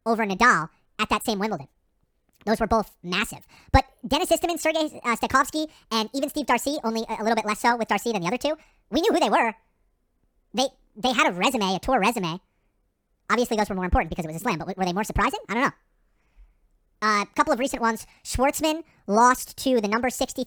over Nadal. At that same Wimbledon, those were both massive. But Dennis Istomin, Sergey Stekovsky and even Steve Darcy—only a little bit less so with Darcy than the other two—we knew who they were. They they had a resume, a tour resume. Obviously, those were more important because it was a slam. But were they more surprising? I don't know. A uh, couple of recent ones: Schwartzman lost to the number